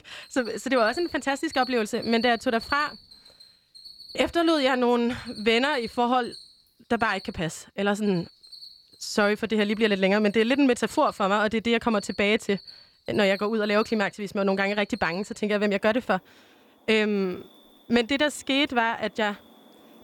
Så, så, det var også en fantastisk oplevelse. Men da jeg tog derfra, efterlod jeg nogle venner i forhold, der bare ikke kan passe. Eller sådan, sorry for at det her lige bliver lidt længere, men det er lidt en metafor for mig, og det er det, jeg kommer tilbage til, når jeg går ud og laver klimaaktivisme, og nogle gange er rigtig bange, så tænker jeg, hvem jeg gør det for. Um, men det, der skete, var, at jeg